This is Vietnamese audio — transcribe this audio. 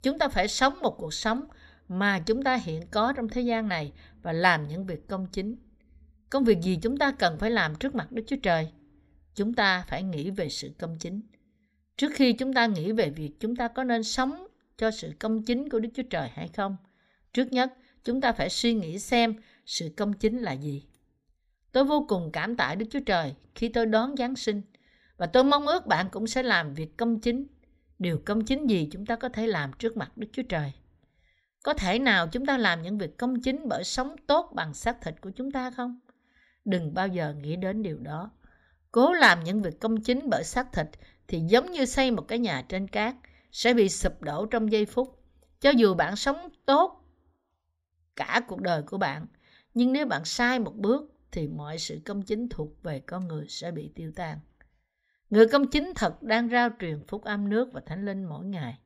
Chúng ta phải sống một cuộc sống mà chúng ta hiện có trong thế gian này và làm những việc công chính. Công việc gì chúng ta cần phải làm trước mặt Đức Chúa Trời? Chúng ta phải nghĩ về sự công chính. Trước khi chúng ta nghĩ về việc chúng ta có nên sống cho sự công chính của Đức Chúa Trời hay không, trước nhất chúng ta phải suy nghĩ xem sự công chính là gì. Tôi vô cùng cảm tạ Đức Chúa Trời khi tôi đón Giáng sinh và tôi mong ước bạn cũng sẽ làm việc công chính. Điều công chính gì chúng ta có thể làm trước mặt Đức Chúa Trời? có thể nào chúng ta làm những việc công chính bởi sống tốt bằng xác thịt của chúng ta không đừng bao giờ nghĩ đến điều đó cố làm những việc công chính bởi xác thịt thì giống như xây một cái nhà trên cát sẽ bị sụp đổ trong giây phút cho dù bạn sống tốt cả cuộc đời của bạn nhưng nếu bạn sai một bước thì mọi sự công chính thuộc về con người sẽ bị tiêu tan người công chính thật đang rao truyền phúc âm nước và thánh linh mỗi ngày